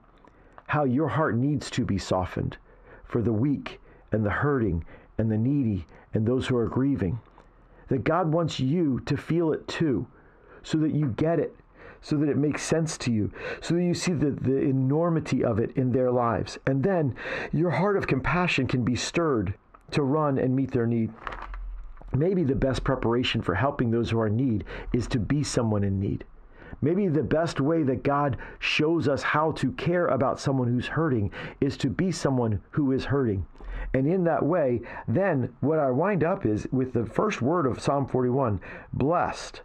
how your heart needs to be softened for the weak and the hurting and the needy and those who are grieving. That God wants you to feel it too, so that you get it. So that it makes sense to you, so that you see the, the enormity of it in their lives. And then your heart of compassion can be stirred to run and meet their need. Maybe the best preparation for helping those who are in need is to be someone in need. Maybe the best way that God shows us how to care about someone who's hurting is to be someone who is hurting. And in that way, then what I wind up is with the first word of Psalm 41 Blessed